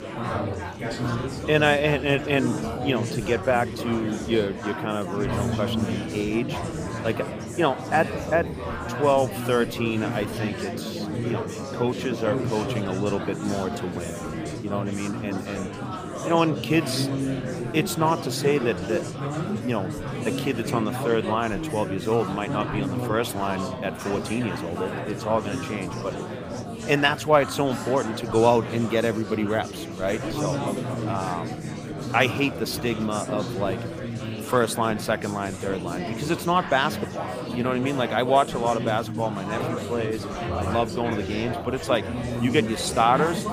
um and i and, and and you know to get back to your your kind of original question, the age like you know at at 12, 13, I think it's you know coaches are coaching a little bit more to win yeah. you know what i mean and and you know and kids it's not to say that that you know the kid that's on the third line at twelve years old might not be on the first line at fourteen years old it it's all gonna change, but and that's why it's so important to go out and get everybody reps right mm-hmm. so um i hate the stigma of like first line second line third line because it's not basketball you know what i mean like i watch a lot of basketball my nephew plays i love going to the games but it's like you get your starters